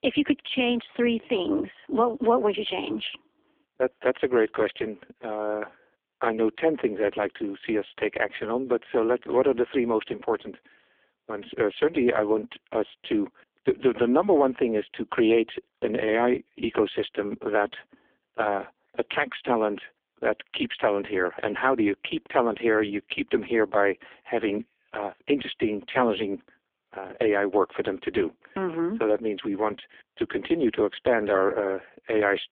If you could change three things, what what would you change? That that's a great question. Uh, I know ten things I'd like to see us take action on, but so let, what are the three most important ones? Uh, certainly, I want us to. The, the, the number one thing is to create an AI ecosystem that uh, attracts talent. That keeps talent here. And how do you keep talent here? You keep them here by having uh, interesting, challenging uh, AI work for them to do. Mm-hmm. So that means we want to continue to expand our uh, AI